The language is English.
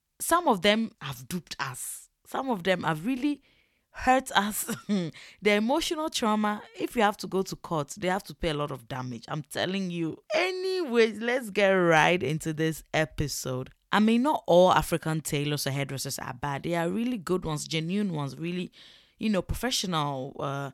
some of them have duped us. some of them have really hurt us their emotional trauma, if you have to go to court, they have to pay a lot of damage. I'm telling you anyway, let's get right into this episode. I mean not all African tailors or hairdressers are bad. they are really good ones, genuine ones really you know, professional, uh,